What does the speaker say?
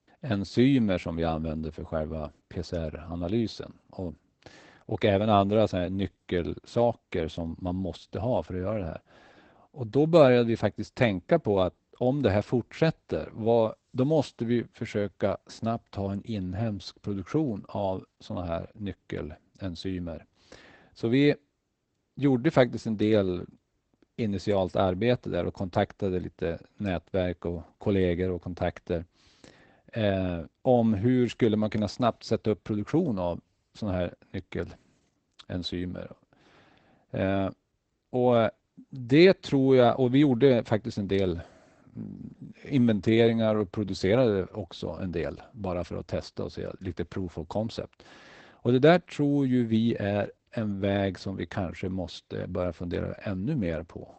enzymer som vi använde för själva PCR-analysen. Och, och även andra här nyckelsaker som man måste ha för att göra det här. Och då började vi faktiskt tänka på att om det här fortsätter, vad, då måste vi försöka snabbt ha en inhemsk produktion av sådana här nyckelenzymer. Så gjorde faktiskt en del initialt arbete där och kontaktade lite nätverk och kollegor och kontakter eh, om hur skulle man kunna snabbt sätta upp produktion av sådana här nyckelenzymer. Eh, och det tror jag... Och vi gjorde faktiskt en del inventeringar och producerade också en del bara för att testa och se, lite proof of concept. Och det där tror ju vi är en väg som vi kanske måste börja fundera ännu mer på.